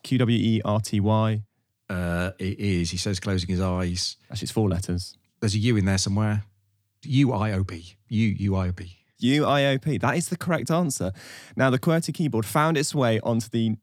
Q W E R T Y uh it is he says closing his eyes that's its four letters there's a u in there somewhere U I O B U U I O B U I O P. That is the correct answer. Now, the QWERTY keyboard found its way onto the